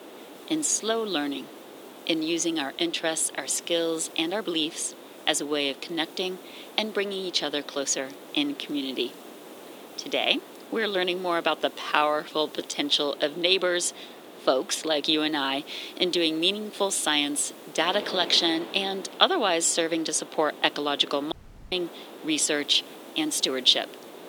in slow learning, in using our interests, our skills, and our beliefs as a way of connecting and bringing each other closer in community. Today, we're learning more about the powerful potential of neighbors folks like you and i in doing meaningful science data collection and otherwise serving to support ecological monitoring research and stewardship